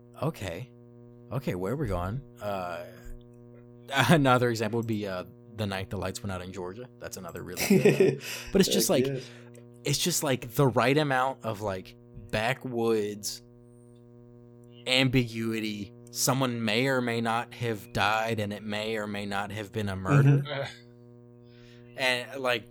okay, okay, where are we going? Uh, another example would be "Uh, the Night the Lights Went Out in Georgia." That's another really, good one. but it's just like, yeah. it's just like the right amount of like backwoods ambiguity. Someone may or may not have died, and it may or may not have been a murder. Mm-hmm. and like